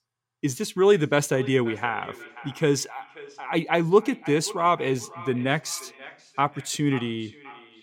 is this really the best idea we have because i, I look at this rob as the next opportunity